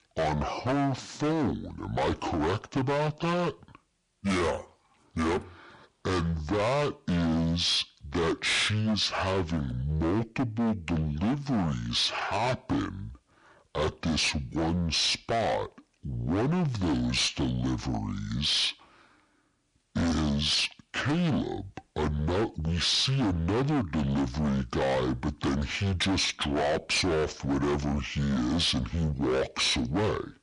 on her phone. Am I correct about that? Yeah. Yep. And that is that she is having multiple deliveries happen at this one spot, one of those deliveries is Caleb. A we see another delivery guy but then he just drops off whatever he is and he walks away.